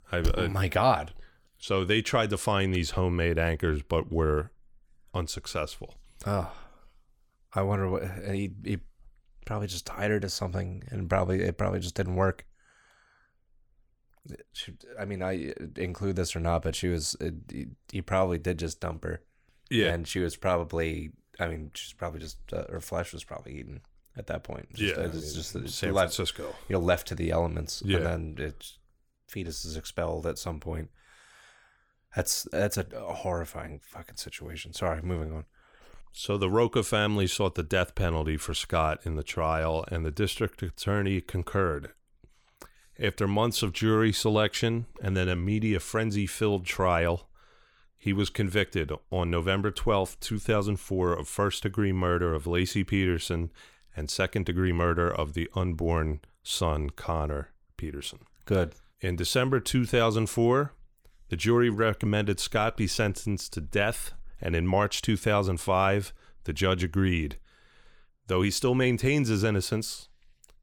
I, I, oh, my god. so they tried to find these homemade anchors, but were unsuccessful. oh, i wonder what he, he probably just tied her to something and probably it probably just didn't work. She, i mean, i include this or not, but she was, he, he probably did just dump her. Yeah, and she was probably—I mean, she's probably just uh, her flesh was probably eaten at that point. Just, yeah, uh, just, just, just San just left, Francisco, you are know, left to the elements, yeah. and then it, fetus is expelled at some point. That's that's a, a horrifying fucking situation. Sorry, moving on. So the Roca family sought the death penalty for Scott in the trial, and the district attorney concurred. After months of jury selection and then a media frenzy-filled trial. He was convicted on November 12, 2004, of first degree murder of Lacey Peterson and second degree murder of the unborn son, Connor Peterson. Good. In December 2004, the jury recommended Scott be sentenced to death, and in March 2005, the judge agreed. Though he still maintains his innocence,